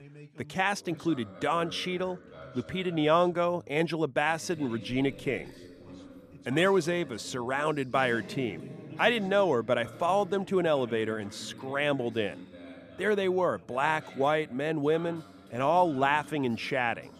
The cast included Don Cheadle, Lupita Nyongo, Angela Bassett, and Regina King. And there was Ava, surrounded by her team. I didn't know her, but I followed them to an elevator and scrambled in. There they were, black, white, men, women, and all laughing and chatting.